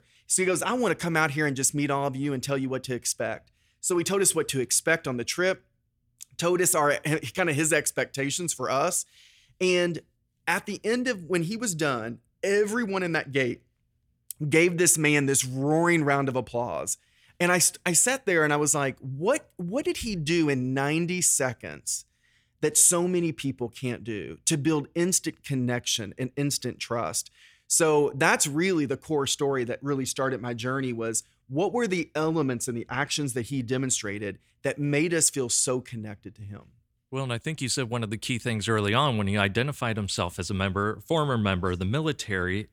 So he goes, I want to come out here and just meet all of you and tell you what to expect. So he told us what to expect on the trip, told us our kind of his expectations for us. And at the end of when he was done, everyone in that gate gave this man this roaring round of applause. And I, I sat there and I was like, what, what did he do in 90 seconds? That so many people can't do to build instant connection and instant trust. So that's really the core story that really started my journey was what were the elements and the actions that he demonstrated that made us feel so connected to him? Well, and I think you said one of the key things early on when he identified himself as a member, former member of the military.